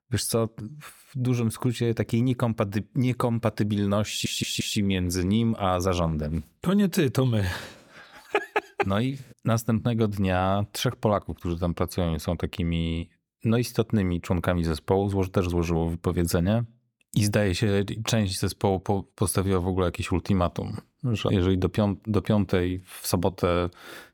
Wiesz co, w dużym skrócie takiej niekompaty, niekompatybilności między nim a zarządem. To nie ty, to my. No i następnego dnia trzech Polaków, którzy tam pracują, są takimi no istotnymi członkami zespołu, Zło- też złożyło wypowiedzenie. I zdaje się, że część zespołu po- postawiła w ogóle jakieś ultimatum. że Jeżeli do, pią- do piątej w sobotę